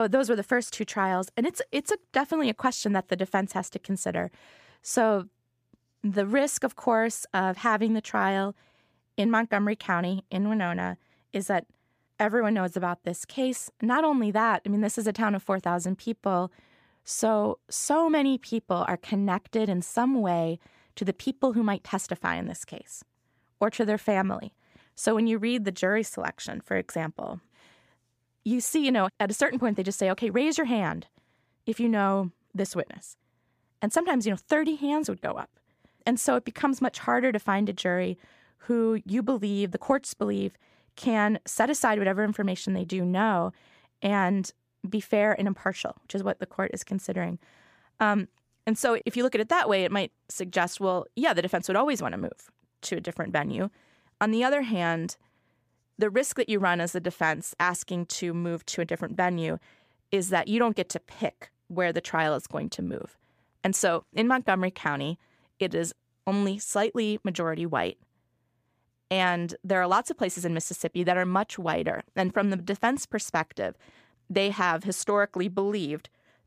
those were the first two trials, and it's it's a, definitely a question that the defense has to consider. So the risk, of course, of having the trial in Montgomery County in Winona is that everyone knows about this case. Not only that, I mean, this is a town of four thousand people, so so many people are connected in some way to the people who might testify in this case or to their family so when you read the jury selection for example you see you know at a certain point they just say okay raise your hand if you know this witness and sometimes you know 30 hands would go up and so it becomes much harder to find a jury who you believe the courts believe can set aside whatever information they do know and be fair and impartial which is what the court is considering um, and so if you look at it that way it might suggest well yeah the defense would always want to move to a different venue. On the other hand, the risk that you run as a defense asking to move to a different venue is that you don't get to pick where the trial is going to move. And so in Montgomery County, it is only slightly majority white. And there are lots of places in Mississippi that are much whiter. And from the defense perspective, they have historically believed